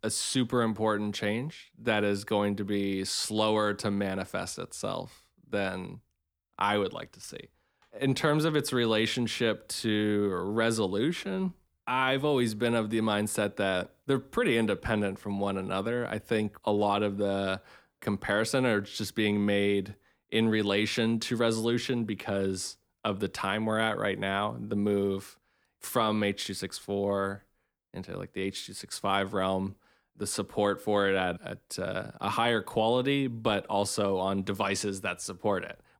a super important change that is going to be slower to manifest itself than i would like to see in terms of its relationship to resolution i've always been of the mindset that they're pretty independent from one another i think a lot of the comparison are just being made in relation to resolution because of the time we're at right now the move from h264 into like the h-265 realm the support for it at, at uh, a higher quality but also on devices that support it